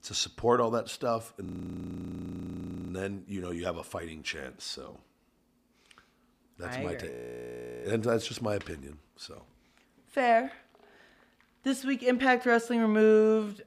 to support all that stuff, and then, you know, you have a fighting chance. So that's I my agree. T- and that's just my opinion. So. Fair. This week, Impact Wrestling removed.